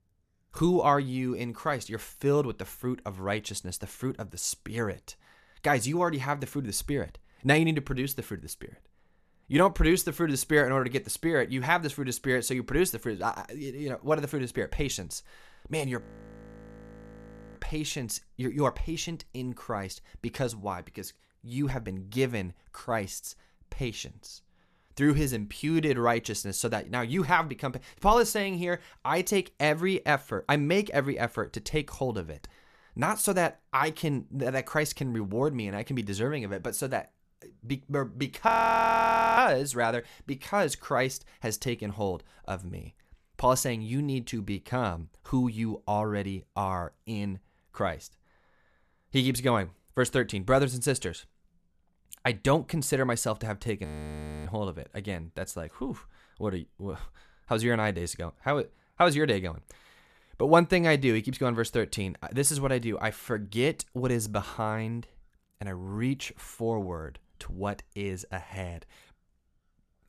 who are you in Christ? You're filled with the fruit of righteousness, the fruit of the Spirit. Guys, you already have the fruit of the Spirit. Now you need to produce the fruit of the Spirit. You don't produce the fruit of the Spirit in order to get the Spirit. You have the fruit of the Spirit, so you produce the fruit. I, you know, what are the fruit of the Spirit? Patience. Man, your patience, you're, you are patient in Christ because why? Because you have been given Christ's patience. Through his imputed righteousness, so that now you have become. Paul is saying here, I take every effort, I make every effort to take hold of it, not so that I can, that Christ can reward me and I can be deserving of it, but so that because, rather, because Christ has taken hold of me. Paul is saying, you need to become who you already are in Christ. He keeps going. Verse 13, brothers and sisters, I don't consider myself to have taken hold of it. Again, that's like, whew. What are you, how's your and I days ago? How how's your day going? But one thing I do, he keeps going, verse 13. This is what I do. I forget what is behind and I reach forward to what is ahead.